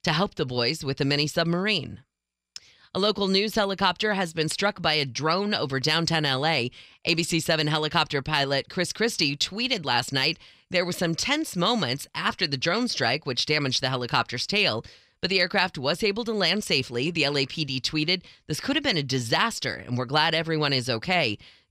to help the boys with a mini submarine. A local news helicopter has been struck by a drone over downtown LA. ABC 7 helicopter pilot Chris Christie tweeted last night there were some tense moments after the drone strike, which damaged the helicopter's tail, but the aircraft was able to land safely. The LAPD tweeted this could have been a disaster, and we're glad everyone is okay.